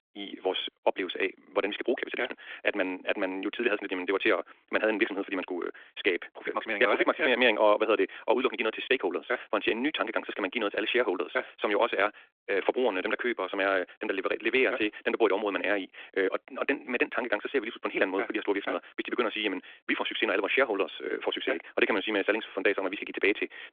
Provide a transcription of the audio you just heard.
i vores oplevelse af hvordan vi skal bruge kapitalismen, ja. at man at man jo tidligere havde sådan lidt, Jamen, det var til at, at man havde en virksomhed fordi man skulle øh, skabe... Profitmaximering. Ja, profit- og, hvad hedder det, og udelukkende give noget til stakeholders. Ja. Hvor man siger, at en ny tankegang, så skal man give noget til alle shareholders, ja. som jo også er øh, forbrugerne, dem, der køber, som er øh, dem, der leverer, leverer ja. til, dem, der bor i det område, man er i. Øh, og og den, med den tankegang, så ser vi lige på, på en helt anden måde ja. på de her store virksomheder. Ja. Hvis de begynder at sige, jamen, vi får succes, når alle vores shareholders øh, får succes, ja. ikke? Og det kan man jo sige med salgingsfondat, om at vi skal give tilbage til